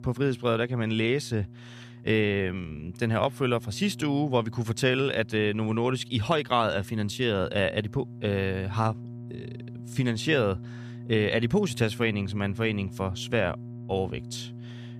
på Frihedsbrevet, der kan man læse øh, den her opfølger fra sidste uge, hvor vi kunne fortælle, at Novo Nordisk i høj grad er finansieret af, at de på øh, har øh, finansieret. Adipositasforeningen, som er en forening for svær overvægt.